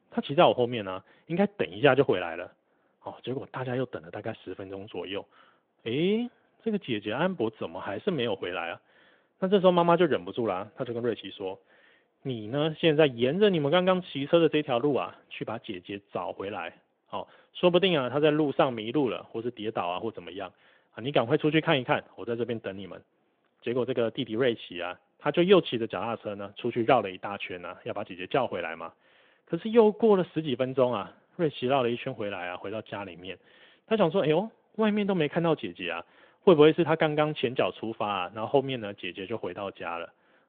她骑在我后面呢、啊，应该等一下就回来了。”哦，结果大家又等了大概十分钟左右。哎、欸，这个姐姐安博怎么还是没有回来啊？那这时候妈妈就忍不住啦，他就跟瑞奇说：“你呢，现在沿着你们刚刚骑车的这条路啊，去把姐姐找回来。”哦，说不定啊，他在路上迷路了，或是跌倒啊，或怎么样啊，你赶快出去看一看，我在这边等你们。结果这个弟弟瑞奇啊，他就又骑着脚踏车呢，出去绕了一大圈啊，要把姐姐叫回来嘛。可是又过了十几分钟啊，瑞奇绕了一圈回来啊，回到家里面，他想说，哎呦，外面都没看到姐姐啊，会不会是他刚刚前脚出发啊，然后后面呢，姐姐就回到家